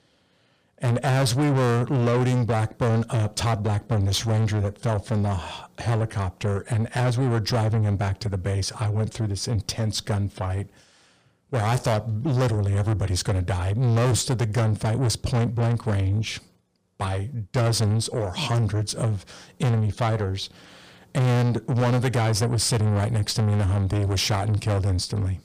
And as we were loading Blackburn up, Todd Blackburn, this Ranger that fell from the. Helicopter, and as we were driving him back to the base, I went through this intense gunfight where I thought literally everybody's gonna die. Most of the gunfight was point blank range by dozens or hundreds of enemy fighters, and one of the guys that was sitting right next to me in the Humvee was shot and killed instantly.